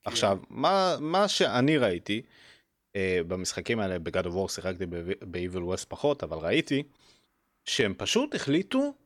עכשיו מה, מה שאני ראיתי uh, במשחקים האלה ב God of שיחקתי ב Evil West פחות אבל ראיתי שהם פשוט החליטו